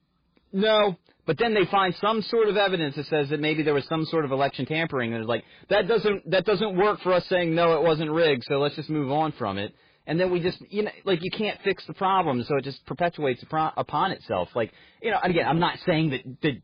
no. But then they find some sort of evidence that says that maybe there was some sort of election tampering and they're like, that doesn't that doesn't work for us saying no, it wasn't rigged. So let's just move on from it and then we just, you know, like, you can't fix the problem, so it just perpetuates upon itself. like, you know, and again, i'm not saying that the